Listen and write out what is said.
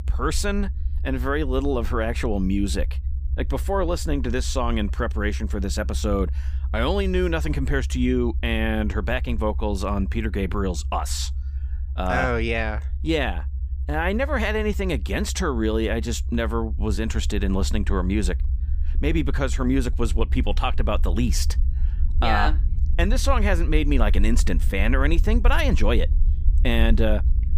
person, and very little of her actual music. Like before listening to this song in preparation for this episode, I only knew nothing compares to you and her backing vocals on Peter Gabriel's "Us." Uh, oh yeah, yeah. And I never had anything against her really. I just never was interested in listening to her music. Maybe because her music was what people talked about the least. Yeah. Uh, and this song hasn't made me like an instant fan or anything, but I enjoy it, and uh,